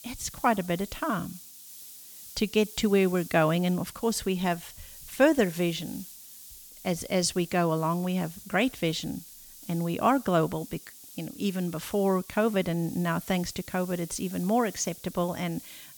it's quite a bit of time to get to where we're going and of course we have further vision as as we go along we have great vision and we are global bec- you know even before COVID and now thanks to COVID it's even more acceptable and